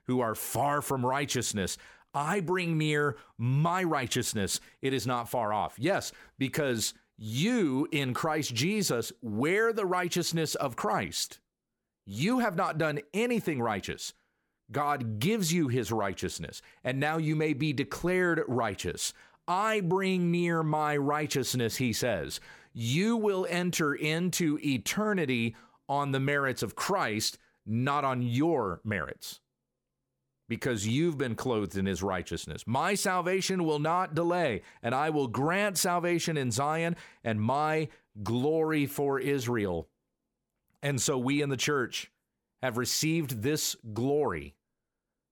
who are far from righteousness. I bring near my righteousness. It is not far off. Yes, because you in Christ Jesus wear the righteousness of Christ. You have not done anything righteous. God gives you his righteousness, and now you may be declared righteous. I bring near my righteousness, he says. You will enter into eternity on the merits of Christ, not on your merits because you've been clothed in his righteousness. My salvation will not delay, and I will grant salvation in Zion and my glory for Israel. And so we in the church have received this glory